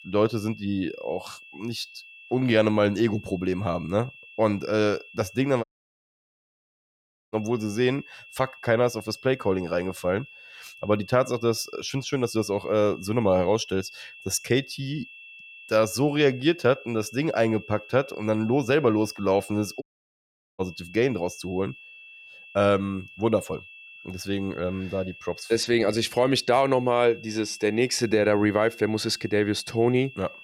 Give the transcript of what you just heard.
Leute sind, die auch nicht ungern mal ein Ego-Problem haben. Ne? Und äh, das Ding dann wahrscheinlich schießen, obwohl sie sehen, fuck, keiner ist auf das Play Calling reingefallen. Aber die Tatsache, dass ich schön, dass du das auch äh, so nochmal herausstellst, dass Katie da so reagiert hat und das Ding eingepackt hat und dann los, selber losgelaufen ist, Positive Gain draus zu holen. Ähm, wundervoll. Deswegen ähm, da die Props. Deswegen, also ich freue mich da nochmal, dieses der Nächste, der da revived, der muss es Kedavius Tony. Ja.